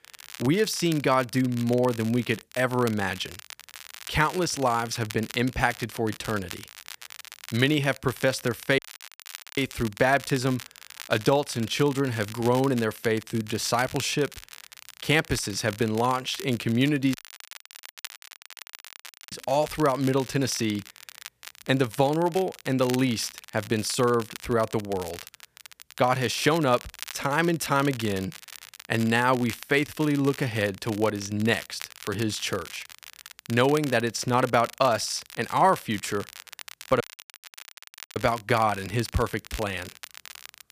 we have seen God do more than we could ever imagine. Countless lives have been impacted for eternity. Many have professed their faith through baptism. Adults and children have grown in their faith through discipleship. Campuses have been launched in communities all throughout Middle Tennessee, and the vulnerable and the least have been served throughout the world. God has shown up time and time again, and now we faithfully look ahead to what is next for His church, knowing that it's not about us and our future, but about God and His perfect plan.